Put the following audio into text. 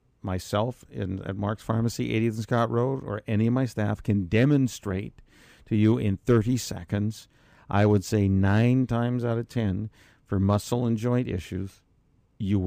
myself in, at Mark's Pharmacy, 80th and Scott Road, or any of my staff can demonstrate to you in 30 seconds, I would say nine times out of 10 for muscle and joint issues. You